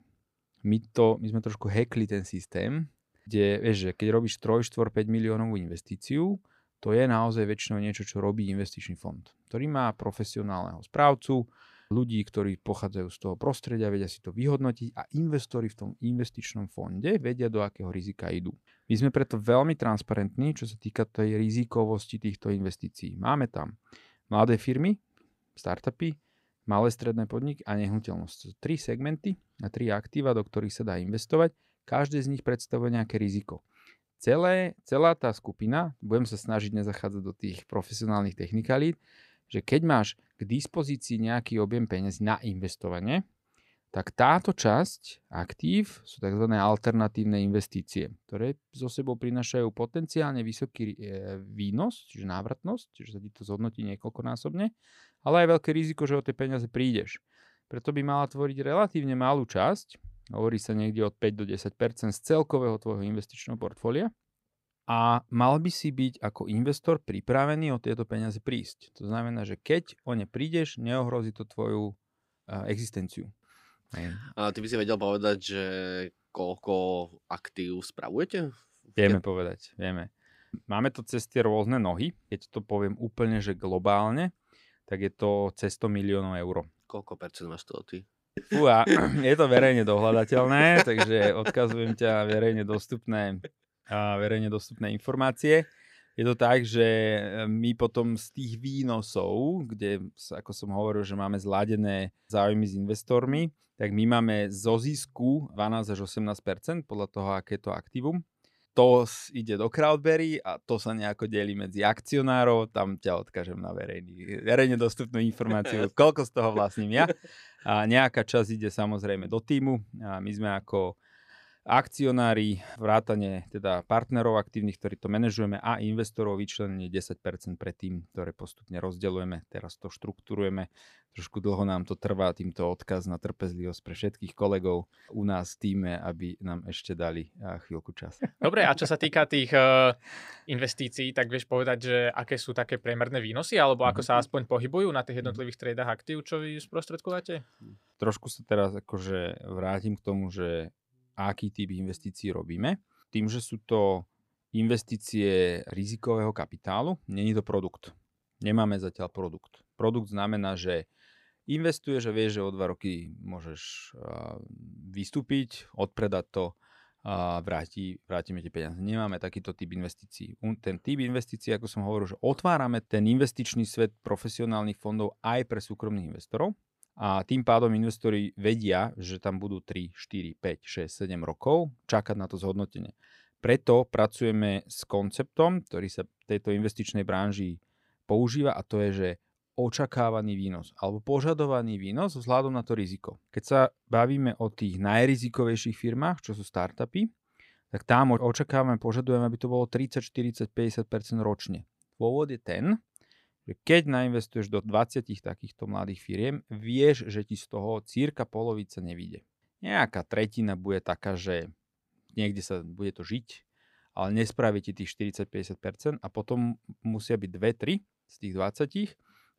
My, to, my sme trošku hekli ten systém, kde vieš, že keď robíš 3, 4, 5 miliónovú investíciu, to je naozaj väčšinou niečo, čo robí investičný fond, ktorý má profesionálneho správcu, ľudí, ktorí pochádzajú z toho prostredia, vedia si to vyhodnotiť a investori v tom investičnom fonde vedia, do akého rizika idú. My sme preto veľmi transparentní, čo sa týka tej rizikovosti týchto investícií. Máme tam mladé firmy, startupy, malé stredné podnik a nehnuteľnosť. To sú tri segmenty a tri aktíva, do ktorých sa dá investovať. Každé z nich predstavuje nejaké riziko. Celé, celá tá skupina, budem sa snažiť nezachádzať do tých profesionálnych technikalít, že keď máš k dispozícii nejaký objem peňazí na investovanie, tak táto časť, aktív, sú tzv. alternatívne investície, ktoré zo so sebou prinašajú potenciálne vysoký výnos, čiže návratnosť, čiže sa ti to zhodnotí niekoľkonásobne, ale aj veľké riziko, že o tie peniaze prídeš. Preto by mala tvoriť relatívne malú časť, hovorí sa niekde od 5 do 10% z celkového tvojho investičného portfólia a mal by si byť ako investor pripravený o tieto peniaze prísť. To znamená, že keď o ne prídeš, neohrozí to tvoju uh, existenciu. Aj. A ty by si vedel povedať, že koľko aktív spravujete? Ke... Vieme povedať, vieme. Máme to cez tie rôzne nohy, keď to poviem úplne, že globálne, tak je to cez 100 miliónov eur. Koľko percent máš toho ty? Fúha. Je to verejne dohľadateľné, takže odkazujem ťa a verejne dostupné, verejne dostupné informácie. Je to tak, že my potom z tých výnosov, kde, ako som hovoril, že máme zladené záujmy s investormi, tak my máme zo zisku 12 až 18 podľa toho, aké to aktivum. To ide do CrowdBerry a to sa nejako delí medzi akcionárov. Tam ťa odkážem na verejný, verejne dostupnú informáciu, koľko z toho vlastním ja. A nejaká časť ide samozrejme do týmu. A my sme ako akcionári, vrátane teda partnerov aktívnych, ktorí to manažujeme a investorov vyčlenenie 10% pre tým, ktoré postupne rozdeľujeme. Teraz to štruktúrujeme. Trošku dlho nám to trvá týmto odkaz na trpezlivosť pre všetkých kolegov u nás týme, aby nám ešte dali chvíľku času. Dobre, a čo sa týka tých investícií, tak vieš povedať, že aké sú také priemerné výnosy alebo ako mm-hmm. sa aspoň pohybujú na tých jednotlivých mm-hmm. trédach aktív, čo vy sprostredkovate? Trošku sa teraz akože vrátim k tomu, že aký typ investícií robíme. Tým, že sú to investície rizikového kapitálu, není to produkt. Nemáme zatiaľ produkt. Produkt znamená, že investuješ že vieš, že o dva roky môžeš vystúpiť, odpredať to a vráti, vrátime tie peniaze. Nemáme takýto typ investícií. Ten typ investícií, ako som hovoril, že otvárame ten investičný svet profesionálnych fondov aj pre súkromných investorov. A tým pádom investori vedia, že tam budú 3, 4, 5, 6, 7 rokov čakať na to zhodnotenie. Preto pracujeme s konceptom, ktorý sa v tejto investičnej branži používa a to je, že očakávaný výnos alebo požadovaný výnos vzhľadom na to riziko. Keď sa bavíme o tých najrizikovejších firmách, čo sú startupy, tak tam očakávame, požadujeme, aby to bolo 30, 40, 50 ročne. Pôvod je ten, keď nainvestuješ do 20 takýchto mladých firiem, vieš, že ti z toho círka polovica nevíde. Nejaká tretina bude taká, že niekde sa bude to žiť, ale nespravíte tých 40-50 a potom musia byť 2-3 z tých 20,